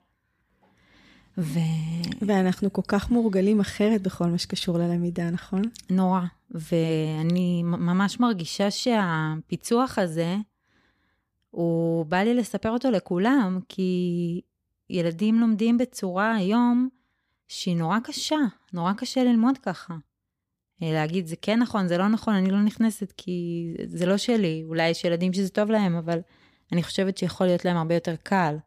ו... ואנחנו כל כך מורגלים אחרת בכל מה שקשור ללמידה, נכון? נורא, ואני ממש מרגישה שהפיצוח הזה, הוא בא לי לספר אותו לכולם, כי ילדים לומדים בצורה היום שהיא נורא קשה, נורא קשה ללמוד ככה. להגיד, זה כן נכון, זה לא נכון, אני לא נכנסת, כי זה לא שלי, אולי יש ילדים שזה טוב להם, אבל אני חושבת שיכול להיות להם הרבה יותר קל,